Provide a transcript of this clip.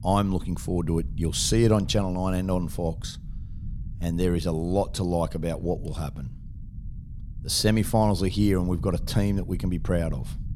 I'm looking forward to it. You'll see it on Channel 9 and on Fox. And there is a lot to like about what will happen. The semi finals are here, and we've got a team that we can be proud of.